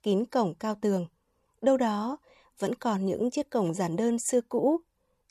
kín cổng cao tường, đâu đó vẫn còn những chiếc cổng giản đơn xưa cũ,